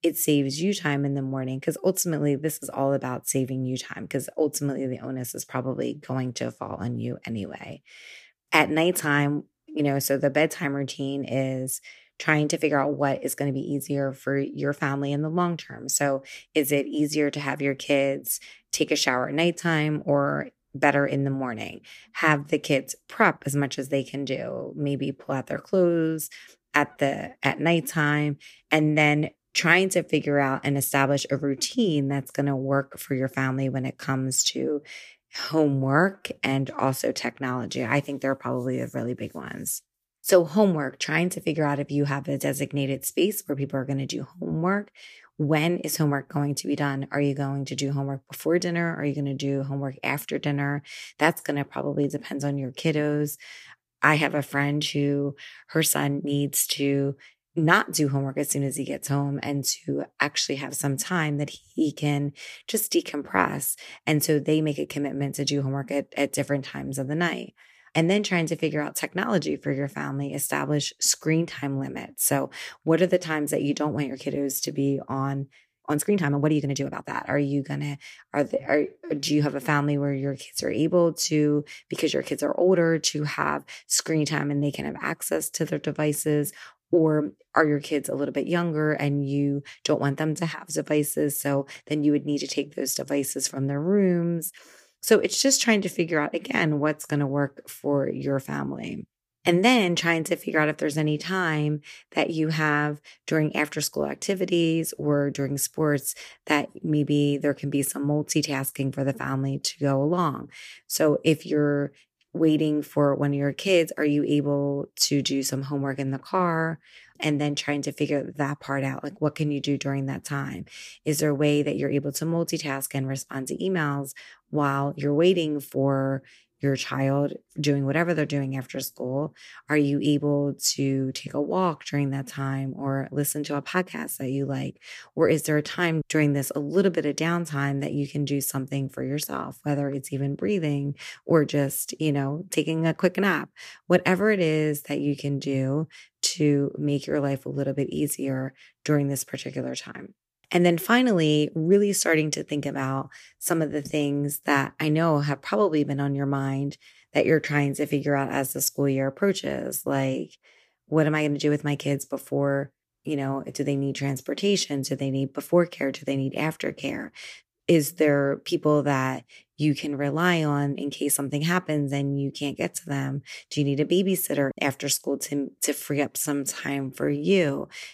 it saves you time in the morning because ultimately this is all about saving you time because ultimately the onus is probably going to fall on you anyway at nighttime you know so the bedtime routine is trying to figure out what is going to be easier for your family in the long term so is it easier to have your kids take a shower at nighttime or better in the morning have the kids prep as much as they can do maybe pull out their clothes at the at nighttime and then Trying to figure out and establish a routine that's going to work for your family when it comes to homework and also technology. I think there are probably the really big ones. So homework. Trying to figure out if you have a designated space where people are going to do homework. When is homework going to be done? Are you going to do homework before dinner? Are you going to do homework after dinner? That's going to probably depends on your kiddos. I have a friend who her son needs to. Not do homework as soon as he gets home, and to actually have some time that he can just decompress. And so they make a commitment to do homework at, at different times of the night. And then trying to figure out technology for your family, establish screen time limits. So what are the times that you don't want your kiddos to be on on screen time, and what are you going to do about that? Are you going to are the are, do you have a family where your kids are able to because your kids are older to have screen time and they can have access to their devices? Or are your kids a little bit younger and you don't want them to have devices? So then you would need to take those devices from their rooms. So it's just trying to figure out again what's going to work for your family. And then trying to figure out if there's any time that you have during after school activities or during sports that maybe there can be some multitasking for the family to go along. So if you're Waiting for one of your kids, are you able to do some homework in the car and then trying to figure that part out? Like, what can you do during that time? Is there a way that you're able to multitask and respond to emails while you're waiting for? your child doing whatever they're doing after school are you able to take a walk during that time or listen to a podcast that you like or is there a time during this a little bit of downtime that you can do something for yourself whether it's even breathing or just you know taking a quick nap whatever it is that you can do to make your life a little bit easier during this particular time and then finally really starting to think about some of the things that i know have probably been on your mind that you're trying to figure out as the school year approaches like what am i going to do with my kids before you know do they need transportation do they need before care do they need after care is there people that you can rely on in case something happens and you can't get to them do you need a babysitter after school to to free up some time for you